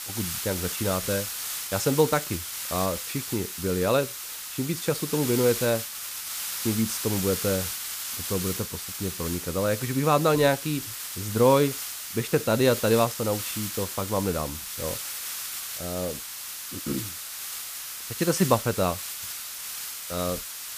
pokud, nějak začínáte. Já jsem byl taky a všichni byli, ale čím víc času tomu věnujete, tím víc tomu budete, do toho budete postupně pronikat. Ale jakože bych vám dal nějaký zdroj, běžte tady a tady vás to naučí, to fakt vám nedám, jo. A, si Buffetta,